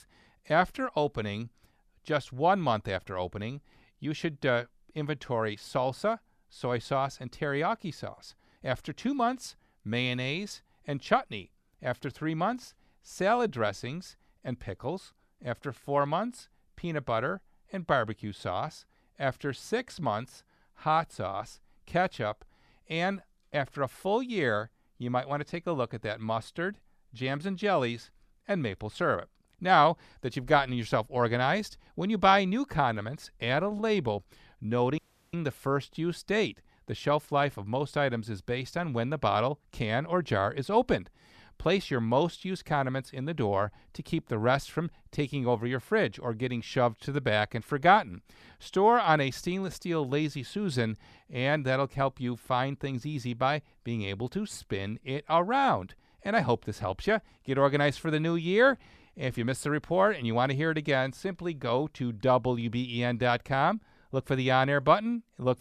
after opening, just 1 month after opening, you should uh, inventory salsa, soy sauce and teriyaki sauce. After two months, mayonnaise and chutney. After three months, salad dressings and pickles. After four months, peanut butter and barbecue sauce. After six months, hot sauce, ketchup. And after a full year, you might want to take a look at that mustard, jams and jellies, and maple syrup. Now that you've gotten yourself organized, when you buy new condiments, add a label noting the first use date. The shelf life of most items is based on when the bottle, can, or jar is opened. Place your most used condiments in the door to keep the rest from taking over your fridge or getting shoved to the back and forgotten. Store on a stainless steel Lazy Susan, and that'll help you find things easy by being able to spin it around. And I hope this helps you get organized for the new year. If you missed the report and you want to hear it again, simply go to WBEN.com look for the on air button look